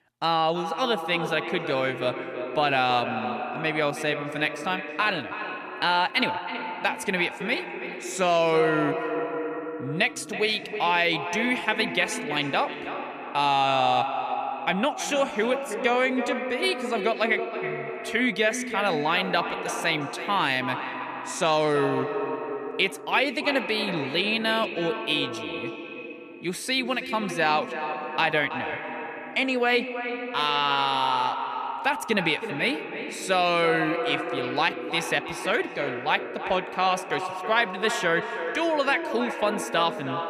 uh, there's other things that i could go over but um, maybe i'll save them for next time i don't know uh, anyway that's going to be it for me so next week i do have a guest lined up uh, i'm not sure who it's going to be because i've got like a two guests kind of lined up at the same time so it's either gonna be Lena or E.G. You'll see when it comes out. I don't know. Anyway, uh that's gonna be it for me. So if you like this episode, go like the podcast, go subscribe to the show, do all of that cool fun stuff, and